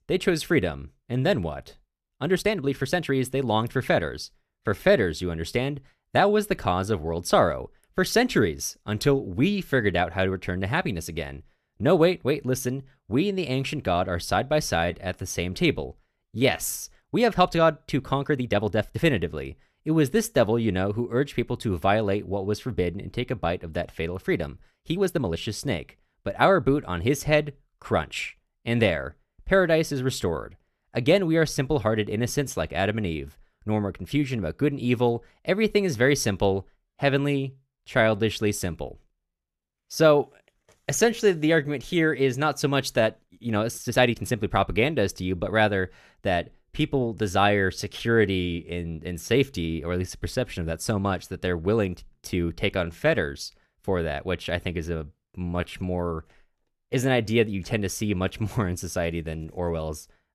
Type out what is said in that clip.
they chose freedom. And then what? Understandably, for centuries they longed for fetters. For fetters, you understand? That was the cause of world sorrow. For centuries! Until we figured out how to return to happiness again. No, wait, wait, listen. We and the ancient God are side by side at the same table. Yes, we have helped God to conquer the devil death definitively. It was this devil, you know, who urged people to violate what was forbidden and take a bite of that fatal freedom. He was the malicious snake. But our boot on his head, crunch. And there, paradise is restored. Again, we are simple-hearted innocents like Adam and Eve. No more confusion about good and evil. Everything is very simple. Heavenly, childishly simple. So, essentially, the argument here is not so much that, you know, society can simply propaganda to you, but rather that people desire security and, and safety, or at least the perception of that so much that they're willing to take on fetters for that, which I think is a much more is an idea that you tend to see much more in society than Orwell's